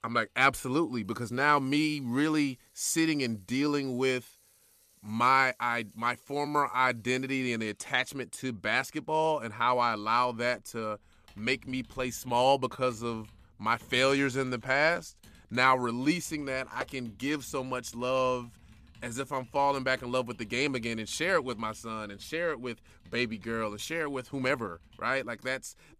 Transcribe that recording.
i'm like absolutely because now me really sitting and dealing with my i my former identity and the attachment to basketball and how I allow that to make me play small because of my failures in the past. Now releasing that, I can give so much love as if I'm falling back in love with the game again and share it with my son and share it with baby girl and share it with whomever. Right, like that's